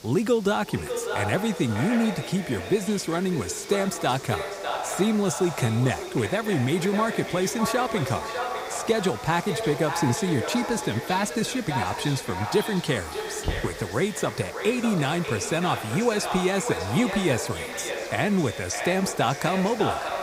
legal documents, and everything you need to keep your business running with Stamps.com seamlessly connect with every major marketplace and shopping cart. Schedule package pickups and see your cheapest and fastest shipping options from different carriers. With rates up to 89% off USPS and UPS rates. And with the Stamps.com mobile app,